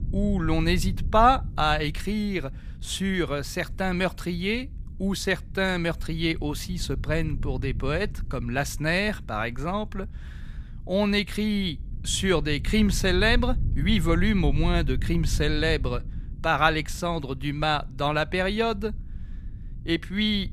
où l'on n'hésite pas à écrire sur certains meurtriers, où certains meurtriers aussi se prennent pour des poètes, comme Lasner par exemple. On écrit sur des crimes célèbres, huit volumes au moins de crimes célèbres par Alexandre Dumas dans la période. Et puis,